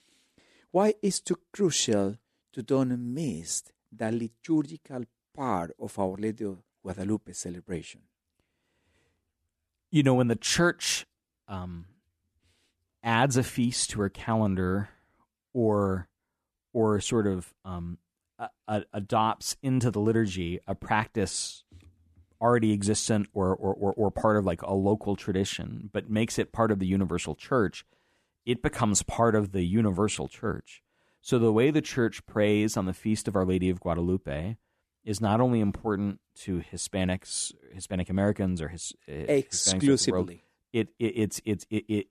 Why is too crucial to don't miss the liturgical? part of our lady of guadalupe celebration you know when the church um, adds a feast to her calendar or or sort of um, a, a adopts into the liturgy a practice already existent or or, or or part of like a local tradition but makes it part of the universal church it becomes part of the universal church so the way the church prays on the feast of our lady of guadalupe is not only important to Hispanics, Hispanic Americans, or His, uh, exclusively of the world, It it's it, it, it, it,